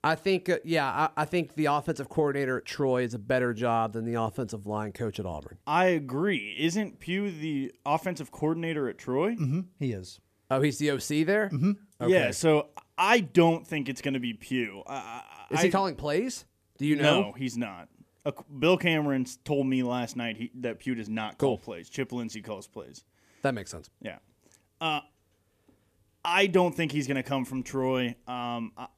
i think uh, yeah I, I think the offensive coordinator at troy is a better job than the offensive line coach at auburn i agree isn't pew the offensive coordinator at troy mm-hmm, he is oh he's the oc there mm-hmm. okay. yeah so i don't think it's going to be pew uh, is I, he calling plays do you no, know no he's not uh, Bill Cameron told me last night he, that Pew does not call cool. plays. Chip Lindsey calls plays. That makes sense. Yeah. Uh, I don't think he's going to come from Troy. Um,